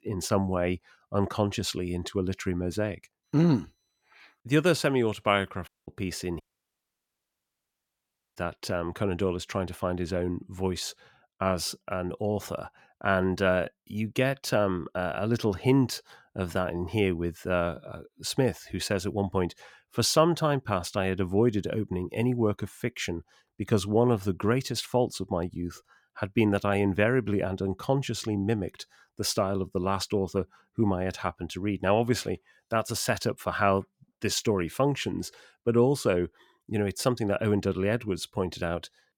in some way, unconsciously into a literary mosaic. Mm. The other semi autobiographical piece in that um, Conan Doyle is trying to find his own voice as an author. And uh, you get um, a little hint of that in here with uh, uh, Smith, who says at one point, For some time past, I had avoided opening any work of fiction because one of the greatest faults of my youth had been that I invariably and unconsciously mimicked the style of the last author whom I had happened to read. Now, obviously, that's a setup for how this story functions but also you know it's something that owen dudley edwards pointed out